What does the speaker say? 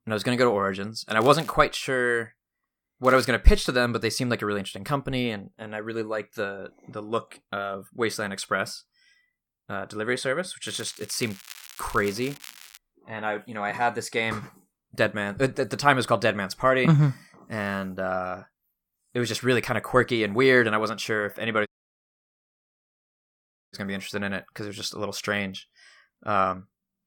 And I was going to go to Origins and I wasn't quite sure what I was going to pitch to them, but they seemed like a really interesting company and, and I really liked the the look of Wasteland Express uh, delivery service, which is just it seemed crazy. And I, you know, I had this game Dead Man at the time it was called Dead Man's Party mm-hmm. and uh it was just really kind of quirky and weird and I wasn't sure if anybody was going to be interested in it cuz it was just a little strange.